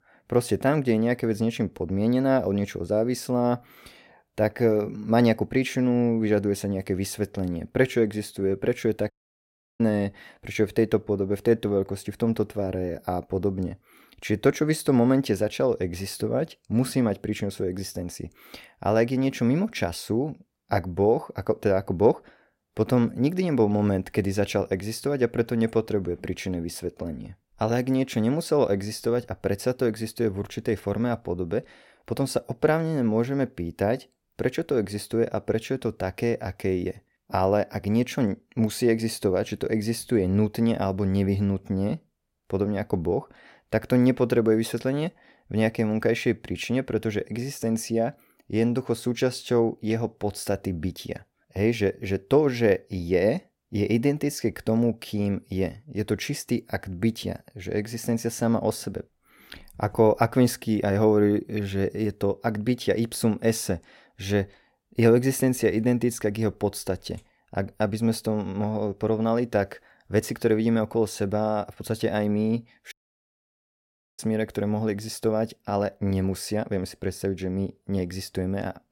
Proste tam, kde je nejaká vec niečím podmienená, od niečoho závislá tak má nejakú príčinu, vyžaduje sa nejaké vysvetlenie, prečo existuje, prečo je také iné, prečo je v tejto podobe, v tejto veľkosti, v tomto tvare a podobne. Čiže to, čo v istom momente začalo existovať, musí mať príčinu svojej existencii. Ale ak je niečo mimo času, ak Boh, ako, teda ako Boh, potom nikdy nebol moment, kedy začal existovať a preto nepotrebuje príčiné vysvetlenie. Ale ak niečo nemuselo existovať a predsa to existuje v určitej forme a podobe, potom sa oprávnene môžeme pýtať, prečo to existuje a prečo je to také, aké je. Ale ak niečo musí existovať, že to existuje nutne alebo nevyhnutne, podobne ako Boh, tak to nepotrebuje vysvetlenie v nejakej munkajšej príčine, pretože existencia je jednoducho súčasťou jeho podstaty bytia. Hej, že, že to, že je, je identické k tomu, kým je. Je to čistý akt bytia, že existencia sama o sebe. Ako Akvinsky aj hovorí, že je to akt bytia, ipsum esse, že jeho existencia je identická k jeho podstate. aby sme s tom porovnali, tak veci, ktoré vidíme okolo seba, v podstate aj my, všetky vesmíre, ktoré mohli existovať, ale nemusia, vieme si predstaviť, že my neexistujeme a